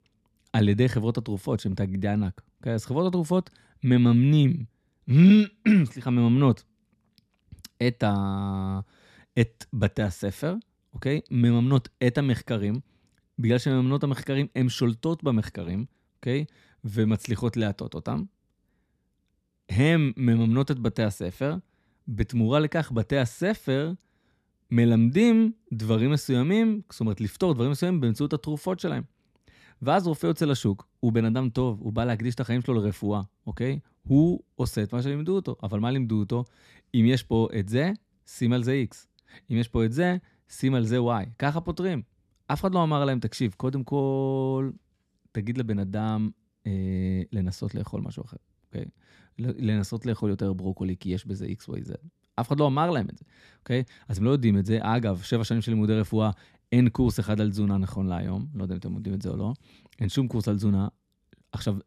על ידי חברות התרופות שהן תאגידי ענק. Okay, אז חברות התרופות מממנים, סליחה, מממנות את, ה... את בתי הספר, okay? מממנות את המחקרים, בגלל שמממנות המחקרים, הן שולטות במחקרים okay? ומצליחות להטות אותם. הן מממנות את בתי הספר, בתמורה לכך בתי הספר, מלמדים דברים מסוימים, זאת אומרת, לפתור דברים מסוימים באמצעות התרופות שלהם. ואז רופא יוצא לשוק, הוא בן אדם טוב, הוא בא להקדיש את החיים שלו לרפואה, אוקיי? הוא עושה את מה שלימדו אותו, אבל מה לימדו אותו? אם יש פה את זה, שים על זה X. אם יש פה את זה, שים על זה Y. ככה פותרים. אף אחד לא אמר להם, תקשיב, קודם כל, תגיד לבן אדם אה, לנסות לאכול משהו אחר, אוקיי? לנסות לאכול יותר ברוקולי, כי יש בזה X, ווי Z. אף אחד לא אמר להם את זה, אוקיי? Okay? אז הם לא יודעים את זה. אגב, שבע שנים של לימודי רפואה, אין קורס אחד על תזונה נכון להיום, לא יודע אם אתם יודעים את זה או לא. אין שום קורס על תזונה. עכשיו,